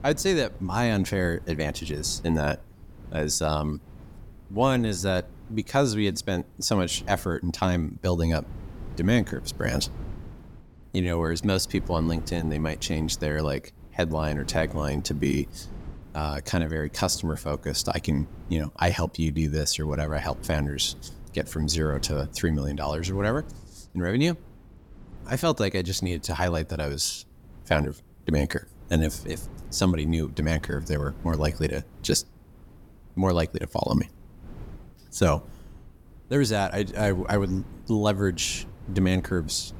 I'd say that my unfair advantages in that is um, one is that because we had spent so much effort and time building up demand curves brands you know whereas most people on linkedin they might change their like headline or tagline to be uh, kind of very customer focused i can you know i help you do this or whatever i help founders get from zero to three million dollars or whatever in revenue i felt like i just needed to highlight that i was founder of demand curve and if if somebody knew demand curve they were more likely to just more likely to follow me so there was that i i, I would leverage demand curves